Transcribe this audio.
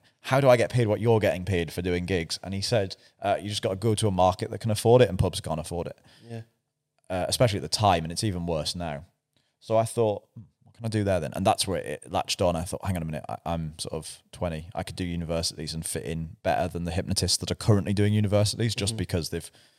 "How do I get paid what you're getting paid for doing gigs?" And he said, uh, "You just got to go to a market that can afford it, and pubs can't afford it, yeah, uh, especially at the time, and it's even worse now." So I thought can I do there then? And that's where it latched on. I thought, hang on a minute, I, I'm sort of 20. I could do universities and fit in better than the hypnotists that are currently doing universities just mm-hmm. because they've,